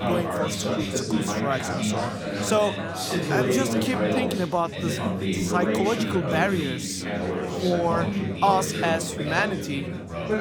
going for school, school strikes and so on. So I'm just keep thinking about this psychological barriers for us as humanity,